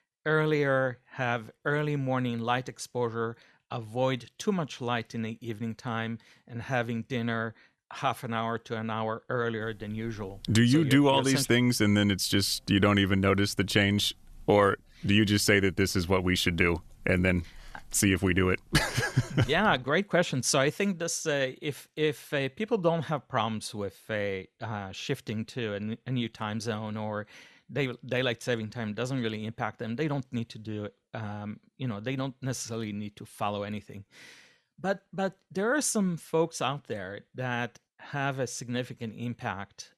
earlier, have early morning light exposure, avoid too much light in the evening time, and having dinner. Half an hour to an hour earlier than usual. Do you so do all essentially... these things, and then it's just you don't even notice the change, or do you just say that this is what we should do, and then see if we do it? yeah, great question. So I think this—if—if uh, if, uh, people don't have problems with uh, shifting to a, n- a new time zone or they daylight like saving time doesn't really impact them, they don't need to do. Um, you know, they don't necessarily need to follow anything. But but there are some folks out there that. Have a significant impact